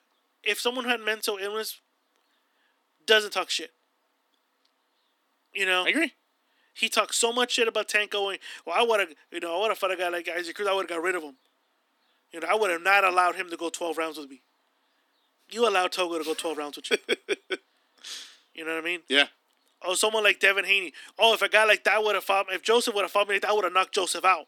if someone who had mental illness, doesn't talk shit. You know? I agree. He talks so much shit about Tank going, well, I would have, you know, I would have fought a guy like Isaac Cruz. I would have got rid of him. You know, I would have not allowed him to go 12 rounds with me. You allowed Togo to go twelve rounds with you. you know what I mean? Yeah. Oh, someone like Devin Haney. Oh, if a guy like that would have fought, me, if Joseph would have fought me, like that would have knocked Joseph out.